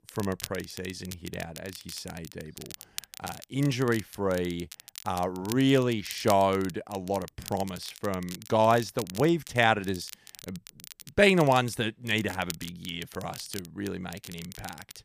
from a preseason hit out, as you say, Diebel. Uh Injury free, uh, really showed a lot of promise from guys that we've touted as. Being the ones that need to have a big year for us to really make an impact,